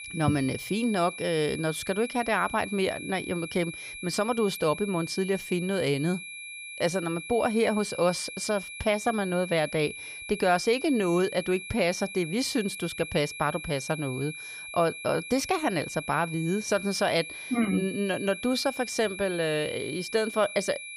når man er fin nok, når du, skal du ikke have det arbejde mere? Nej, okay, men så må du stoppe i morgen tidligere og finde noget andet altså når man bor her hos os, så passer man noget hver dag. Det gør os ikke noget, at du ikke passer det, vi synes, du skal passe, bare du passer noget. Og, og det skal han altså bare vide, sådan så at, hmm. n- når du så for eksempel, øh, i stedet for, altså